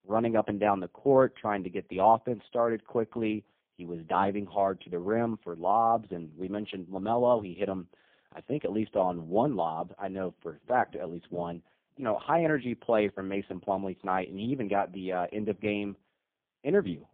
running up and down the court, trying to get the offense started quickly. He was diving hard to the rim for lobs, and we mentioned Lamella. He hit him, I think, at least on one lob. I know for a fact at least one. You know, high energy play from Mason Plumley tonight, and he even got the uh, end of game interview